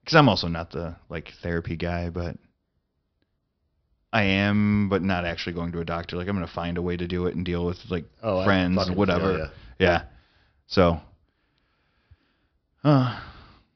because I'm also not the like therapy guy, but I am, but not actually going to a doctor. Like I'm going to find a way to do it and deal with like friends, whatever. Yeah. So uh,